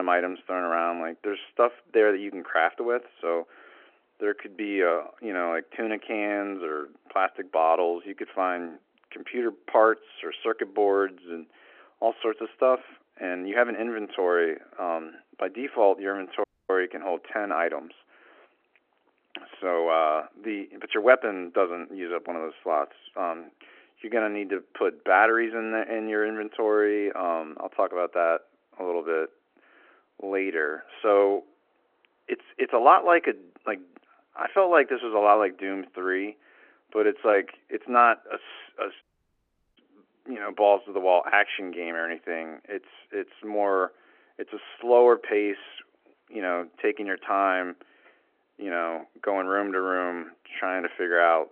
items thrown around like there's stuff there that you can craft with so there could be a, you know like tuna cans or plastic bottles you could find computer parts or circuit boards and all sorts of stuff and you have an inventory. Um, by default, your inventory can hold ten items. So uh, the but your weapon doesn't use up one of those slots. Um, you're gonna need to put batteries in the, in your inventory. Um, I'll talk about that a little bit later. So it's it's a lot like a like I felt like this was a lot like Doom Three, but it's like it's not a, a you know balls to the wall action game or anything. It's it's more. It's a slower pace, you know, taking your time, you know, going room to room, trying to figure out,